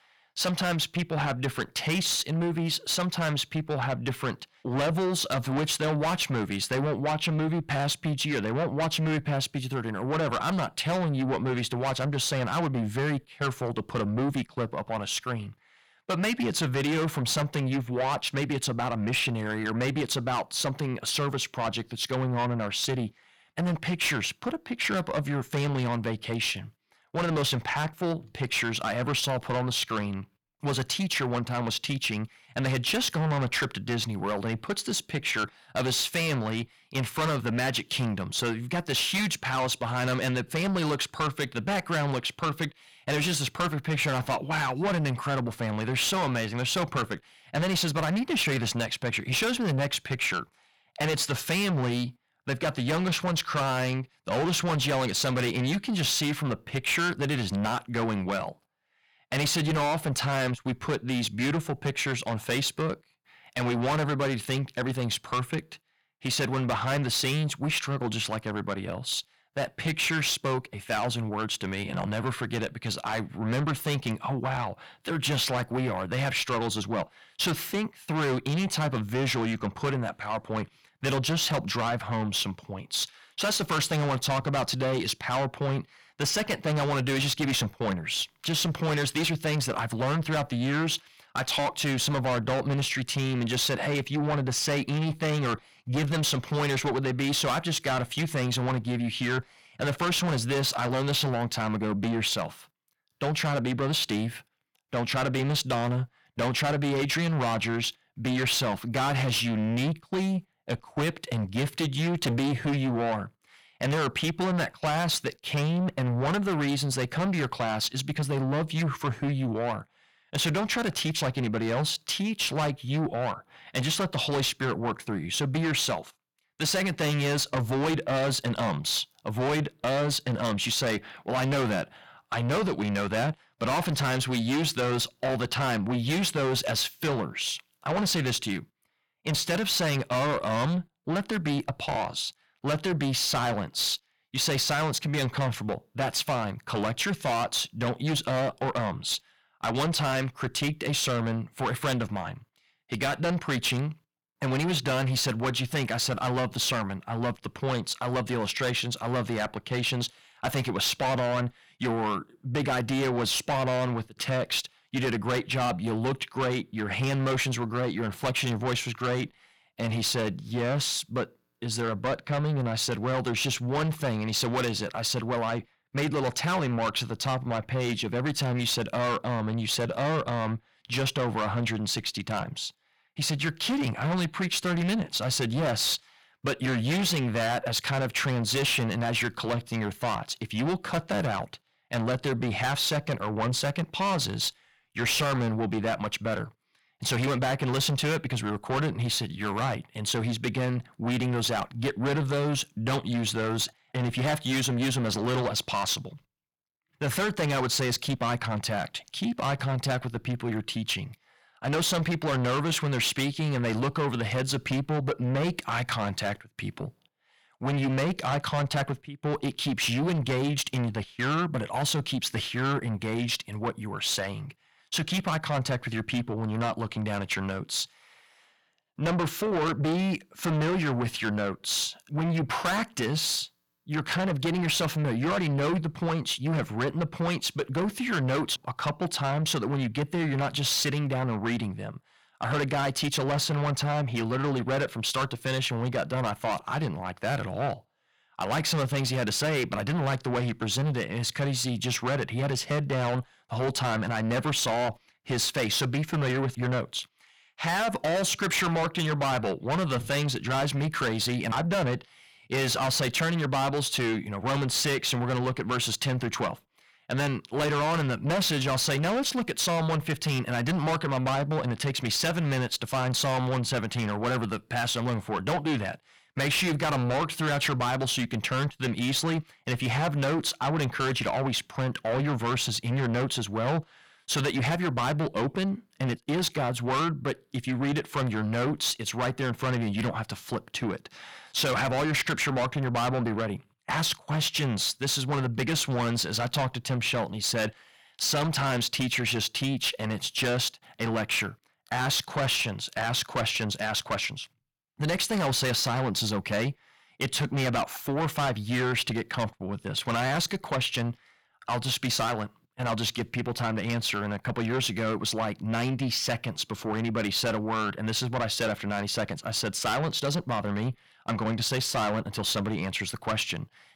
Sometimes people have different tastes in movies. Sometimes people have different levels of which they'll watch movies. They won't watch a movie past PG or they won't watch a movie past PG 13 or whatever. I'm not telling you what movies to watch. I'm just saying I would be very careful to put a movie clip up on a screen. But maybe it's a video from something you've watched. Maybe it's about a missionary or maybe it's about something, a service project that's going on in our city. And then pictures. Put a picture up of your family on vacation. One of the most impactful pictures I ever saw put on the screen was a teacher one time was teaching, and they had just gone on a trip to Disney World. And he puts this picture of his family in front of the Magic Kingdom. So you've got this huge palace behind them, and the family looks perfect. The background looks perfect. And it was just this perfect picture. And I thought, wow, what an incredible family. They're so amazing. They're so perfect. And then he says, but I need to show you this next picture. He shows me the next picture, and it's the family. They've got the youngest ones crying, the oldest ones yelling at somebody, and you can just see from the picture that it is not going well. And he said, You know, oftentimes we put these beautiful pictures on Facebook and we want everybody to think everything's perfect. He said, When behind the scenes, we struggle just like everybody else. That picture spoke a thousand words to me and I'll never forget it because I remember thinking, Oh, wow, they're just like we are. They have struggles as well. So think through any type of visual you can put in that PowerPoint that'll just help drive home some points so that's the first thing i want to talk about today is powerpoint the second thing i want to do is just give you some pointers just some pointers these are things that i've learned throughout the years i talked to some of our adult ministry team and just said hey if you wanted to say anything or give them some pointers what would they be so i've just got a few things i want to give you here and the first one is this i learned this a long time ago be yourself don't try to be brother steve don't try to be miss donna don't try to be adrian rogers be yourself god has uniquely Equipped and gifted you to be who you are. And there are people in that class that came, and one of the reasons they come to your class is because they love you for who you are. And so don't try to teach like anybody else. Teach like you are, and just let the Holy Spirit work through you. So be yourself. The second thing is avoid us and ums. Avoid us and ums. You say, Well, I know that. I know that we know that, but oftentimes we use those all the time. We use those as fillers. I want to say this to you. Instead of saying uh or um, let there be a pause. Let there be silence. You say silence can be uncomfortable. That's fine. Collect your thoughts. Don't use uh or ums. I one time critiqued a sermon for a friend of mine. He got done preaching, and when he was done, he said, What'd you think? I said, I love the sermon. I love the points. I love the illustrations. I love the applications. I think it was spot on. Your big idea was spot on with the text. You did a great job. You looked great. Your hand motions were great. Your inflection, in your voice was great. And he said, Yes, but is there a butt coming? And I said, Well, there's just one thing. And he said, What is it? I said, Well, I made little tally marks at the top of my page of every time you said oh, or, U-M, and you said oh, or um just over 160 times. He said, You're kidding. I only preached 30 minutes. I said, Yes, but you're using that as kind of transition and as you're collecting your thoughts. If you will cut that out and let there be half second or one second pauses. Your sermon will be that much better. And so he went back and listened to it because we recorded it, and he said, You're right. And so he's begun weeding those out. Get rid of those, don't use those. And if you have to use them, use them as little as possible. The third thing I would say is keep eye contact. Keep eye contact with the people you're teaching. I know some people are nervous when they're speaking and they look over the heads of people, but make eye contact with people. When you make eye contact with people, it keeps you engaged in the hearer, but it also keeps the hearer engaged in what you are saying. So, keep eye contact with your people when you're not looking down at your notes. Number four, be familiar with your notes. When you practice, you're kind of getting yourself familiar. You already know the points, you have written the points, but go through your notes a couple times so that when you get there, you're not just sitting down and reading them. I heard a guy teach a lesson one time. He literally read it from start to finish. And when we got done, I thought, I didn't like that at all. I like some of the things he had to say, but I didn't like the way he presented it. And as Cutties he just read it. He had his head down the whole time and I never saw his face. So be familiar with your notes. Have all scripture marked in your Bible. One of the things that drives me crazy, and I've done it, is I'll say, turn in your Bibles to, you know, Romans 6, and we're going to look at verses 10 through 12. And then later on in the message, I'll say, now let's look at Psalm 115. And I didn't mark it in my Bible, and it takes me seven minutes to find Psalm 117 or whatever the passage I'm looking for. Don't do that. Make sure you've got them marked throughout your Bible so you can turn to them easily. And if you have notes, I would encourage you to always print all your verses in your notes as well so that you have your Bible open and it is God's Word. But if you read it from your notes, it's right there in front of you and you don't have to flip to it. So have all your scripture marked in your Bible and be ready. Ask questions. This is one of the biggest ones. As I talked to Tim Shelton, he said, sometimes teachers just teach and it's just a lecture. Ask questions, ask questions, ask questions. The next thing I will say is silence is okay. It took me about four or five years to get comfortable with this. When I ask a question, I'll just be silent and I'll just give people time to answer. And a couple of years ago, it was like 90 seconds before anybody said a word. And this is what I said after 90 seconds I said, Silence doesn't bother me. I'm going to stay silent until somebody answers the question.